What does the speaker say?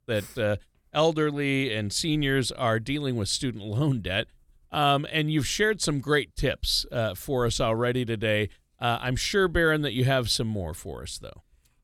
that uh, elderly and seniors are dealing with student loan debt um, and you've shared some great tips uh, for us already today. Uh, I'm sure, Baron, that you have some more for us, though.